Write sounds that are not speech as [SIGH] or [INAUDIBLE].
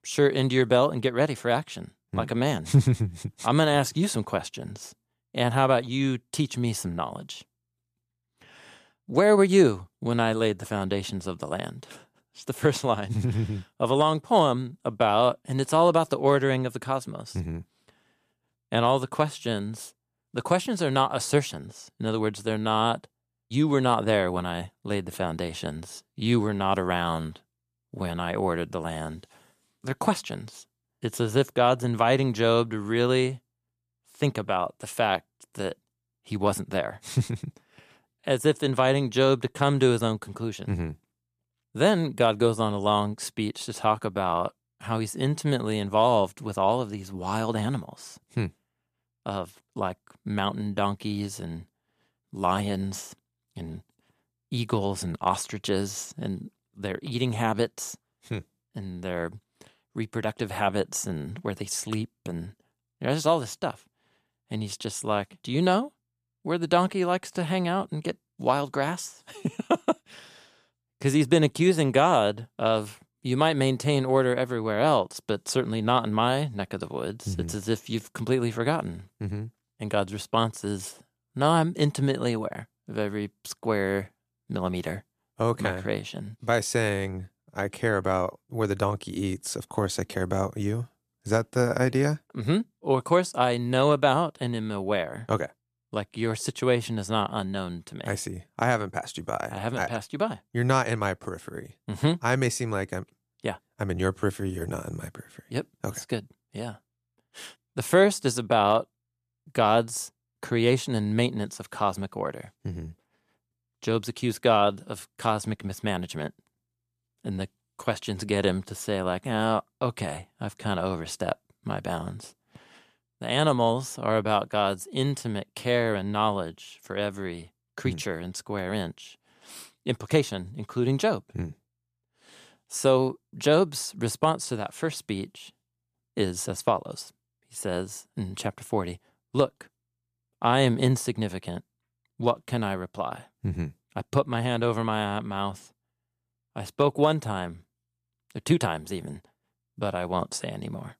shirt into your belt and get ready for action hmm. like a man [LAUGHS] i'm going to ask you some questions. And how about you teach me some knowledge? Where were you when I laid the foundations of the land? It's the first line [LAUGHS] of a long poem about, and it's all about the ordering of the cosmos. Mm-hmm. And all the questions, the questions are not assertions. In other words, they're not, you were not there when I laid the foundations. You were not around when I ordered the land. They're questions. It's as if God's inviting Job to really think about the fact that he wasn't there [LAUGHS] as if inviting job to come to his own conclusion mm-hmm. then god goes on a long speech to talk about how he's intimately involved with all of these wild animals hmm. of like mountain donkeys and lions and eagles and ostriches and their eating habits hmm. and their reproductive habits and where they sleep and you know, there's all this stuff and he's just like, "Do you know where the donkey likes to hang out and get wild grass?" Because [LAUGHS] he's been accusing God of, "You might maintain order everywhere else, but certainly not in my neck of the woods." Mm-hmm. It's as if you've completely forgotten. Mm-hmm. And God's response is, "No, I'm intimately aware of every square millimeter okay. of my creation." By saying, "I care about where the donkey eats," of course I care about you. Is that the idea mm-hmm or of course i know about and am aware okay like your situation is not unknown to me i see i haven't passed you by i haven't I, passed you by you're not in my periphery Mm-hmm. i may seem like i'm yeah i'm in your periphery you're not in my periphery yep okay. that's good yeah the first is about god's creation and maintenance of cosmic order mm-hmm. jobs accused god of cosmic mismanagement and the Questions get him to say, like, oh, okay, I've kind of overstepped my bounds. The animals are about God's intimate care and knowledge for every creature mm-hmm. and square inch implication, including Job. Mm-hmm. So Job's response to that first speech is as follows He says in chapter 40, Look, I am insignificant. What can I reply? Mm-hmm. I put my hand over my mouth. I spoke one time. Or two times even but i won't say anymore